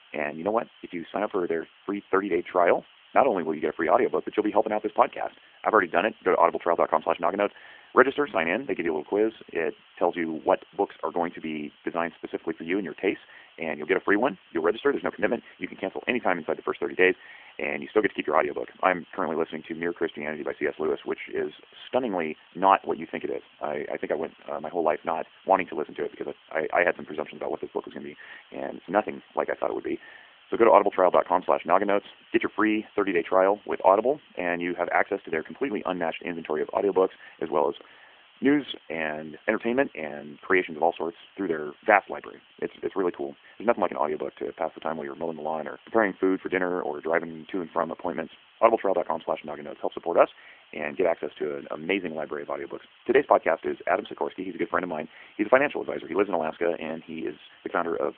And you know what? If you sign up for their free 30-day trial, not only will you get a free audiobook, but you'll be helping out this podcast i've already done it go to audibletrial.com slash naga notes register sign in they give you a little quiz it tells you what books are going to be designed specifically for you and your tastes and you'll get a free one you'll register there's no commitment you can cancel anytime inside the first 30 days and you still get to keep your audiobook i'm currently listening to mere christianity by cs lewis which is stunningly not what you think it is i, I think i went uh, my whole life not wanting to listen to it because i, I, I had some presumptions about what this book was going to be and it's nothing like i thought it would be so go to audibletrial.com slash naga get your free 30-day trial with audible and you have access to their completely unmatched inventory of audiobooks as well as news and entertainment and creations of all sorts through their vast library. It's, it's really cool. There's nothing like an audiobook to pass the time while you're mowing the lawn or preparing food for dinner or driving to and from appointments. Audibletrial.com slash Notes help support us and get access to an amazing library of audiobooks. Today's podcast is Adam Sikorsky. He's a good friend of mine. He's a financial advisor. He lives in Alaska and he is the founder of